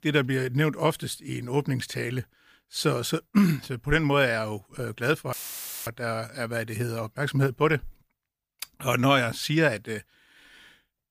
det, der bliver nævnt oftest i en åbningstale. Så, så, så på den måde er jeg jo øh, glad for, at der er, hvad det hedder, opmærksomhed på det. Og når jeg siger, at, øh,